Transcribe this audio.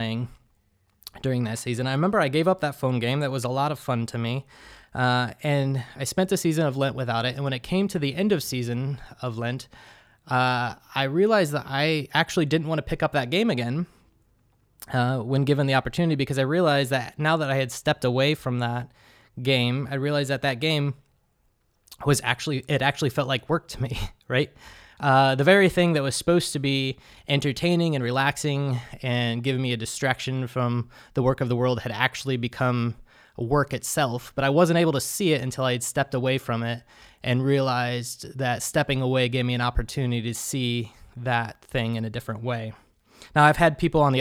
during that season i remember i gave up that phone game that was a lot of fun to me uh, and i spent a season of lent without it and when it came to the end of season of lent uh, i realized that i actually didn't want to pick up that game again uh, when given the opportunity because i realized that now that i had stepped away from that game i realized that that game was actually it actually felt like work to me right uh, the very thing that was supposed to be entertaining and relaxing and giving me a distraction from the work of the world had actually become a work itself, but I wasn't able to see it until I had stepped away from it and realized that stepping away gave me an opportunity to see that thing in a different way. Now, I've had people on the